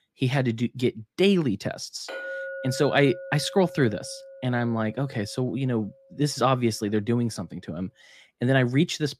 he had to do get daily tests and so i i scroll through this and i'm like okay so you know this is obviously they're doing something to him and then i reach this